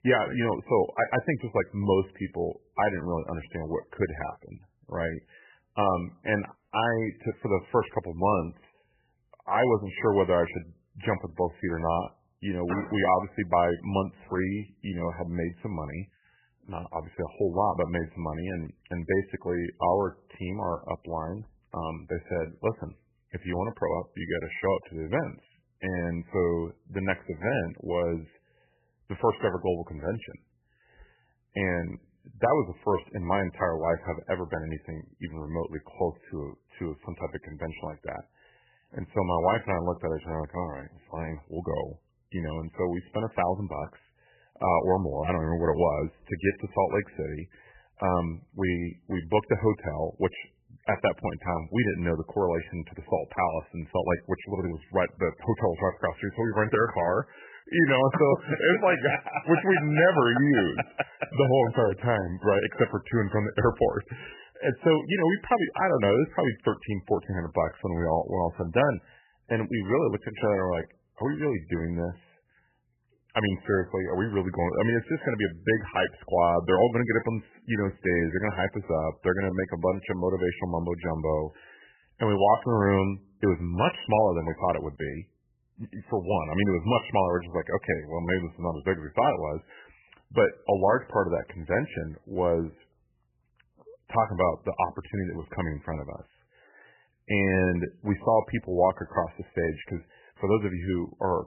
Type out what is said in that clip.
Yeah. Like, you know, so I, I think just like most people, I didn't really understand what could happen. Right. Um, and I took for those first couple of months, I wasn't sure whether I should jump with both feet or not. You know, we, we obviously by month three, you know, had made some money. Not obviously a whole lot, but made some money. And and basically, our team, our upline, um, they said, "Listen, if you want to pro up, you got to show up to the events." And so the next event was the first ever global convention, and that was the first in my entire life have ever been anything even remotely close to to some type of convention like that. And so my wife and I looked at each other like, "All right, fine, we'll go." You know, and so we spent a thousand bucks. Uh, or more, I don't remember what it was, to get to Salt Lake City. Um, we we booked a hotel, which at that point in time, we didn't know the correlation to the Salt Palace and Salt Lake, which literally was right, the hotel was right across the street. So we rented sure. a car, you know? So it was like, which we never used the whole entire time, right? Except for to and from the airport. And so, you know, we probably, I don't know, it was probably $1, 13, 1400 bucks when we all, when all of a sudden done. And we really looked at each other and we like, are we really doing this? I mean, seriously, are we really going? To, I mean, it's just going to be a big hype squad. They're all going to get up on, you know, stage. They're going to hype us up. They're going to make a bunch of motivational mumbo jumbo. And we walked in the room. It was much smaller than we thought it would be. For one, I mean, it was much smaller. We're just like, okay, well, maybe this is not as big as we thought it was. But a large part of that convention was talking about the opportunity that was coming in front of us. And we saw people walk across the stage because, for those of you who are